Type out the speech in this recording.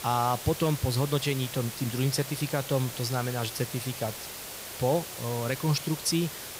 A potom po zhodnotení tým druhým certifikátom, to znamená, že certifikát po rekonštrukcii,